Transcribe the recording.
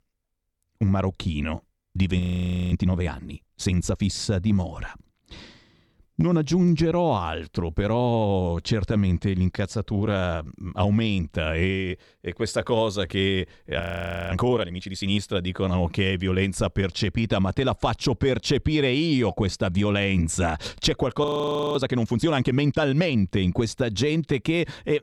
un marocchino di 29 anni senza fissa dimora non aggiungerò altro, però certamente l'incazzatura aumenta e, e questa cosa che ancora gli amici di sinistra dicono che okay, è violenza percepita, ma te la faccio percepire io questa violenza. C'è qualcosa che non funziona anche mentalmente in questa gente che